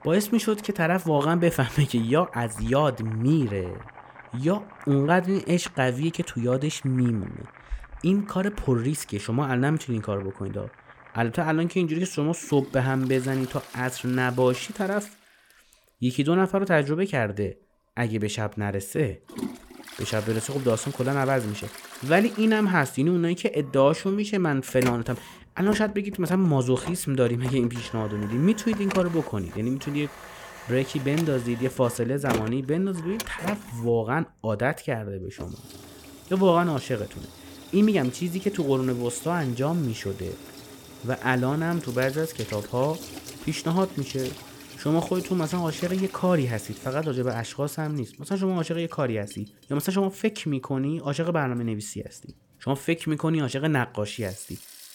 باعث میشد که طرف واقعا بفهمه که یا از یاد میره یا اونقدر این عشق قویه که تو یادش میمونه این کار پر ریسکه شما الان میتونید این کار بکنید البته الان که اینجوری که شما صبح به هم بزنید تا عصر نباشی طرف یکی دو نفر رو تجربه کرده اگه به شب نرسه به شب برسه خب داستان کلا عوض میشه ولی اینم هست اینه اونایی که ادعاشون میشه من فلانتم الان شاید بگید مثلا مازوخیسم داریم اگه این پیشنهاد رو میدیم میتونید این کار رو بکنید یعنی میتونید یه بریکی بندازید یه فاصله زمانی بندازید ببینید طرف واقعا عادت کرده به شما یا واقعا عاشقتونه این میگم چیزی که تو قرون وسطا انجام میشده و الان هم تو بعضی از کتابها پیشنهاد میشه شما خودتون مثلا عاشق یه کاری هستید فقط راجع به اشخاص هم نیست مثلا شما عاشق یه کاری هستی یا مثلا شما فکر میکنی عاشق برنامه نویسی هستی شما فکر میکنی عاشق نقاشی هستی